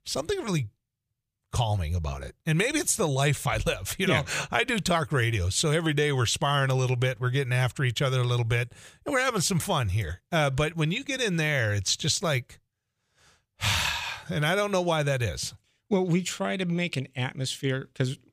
something really. Calming about it. And maybe it's the life I live. You know, yeah. I do talk radio. So every day we're sparring a little bit. We're getting after each other a little bit. And we're having some fun here. Uh, but when you get in there, it's just like, and I don't know why that is. Well, we try to make an atmosphere because